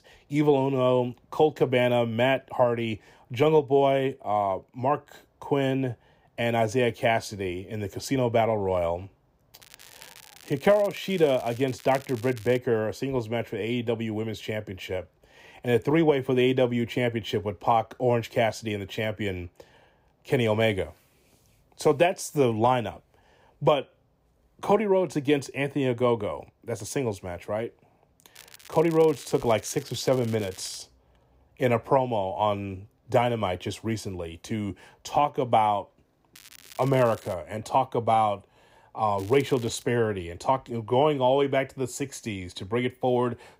Evil Uno, Colt Cabana, Matt Hardy, Jungle Boy, uh, Mark Quinn. And Isaiah Cassidy in the Casino Battle Royal, Hikaru Shida against Doctor Britt Baker, a singles match for the AEW Women's Championship, and a three way for the AEW Championship with Pac Orange Cassidy and the champion Kenny Omega. So that's the lineup. But Cody Rhodes against Anthony Agogo. That's a singles match, right? Cody Rhodes took like six or seven minutes in a promo on Dynamite just recently to talk about. America and talk about uh, racial disparity and talk going all the way back to the '60s to bring it forward